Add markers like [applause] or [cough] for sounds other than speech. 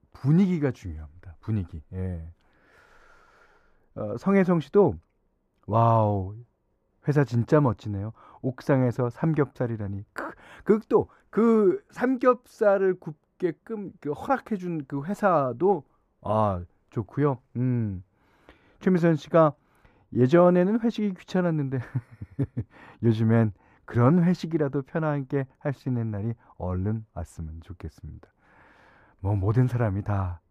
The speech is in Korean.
분위기가 중요합니다. 분위기. 예. 어, 성혜성 씨도, 와우, 회사 진짜 멋지네요. 옥상에서 삼겹살이라니. 그, 그 또, 그 삼겹살을 굽게끔 그 허락해준 그 회사도, 아, 좋고요 음. 최미선 씨가 예전에는 회식이 귀찮았는데, [laughs] 요즘엔, 그런 회식이라도 편안하게 할수 있는 날이 얼른 왔으면 좋겠습니다. 뭐 모든 사람이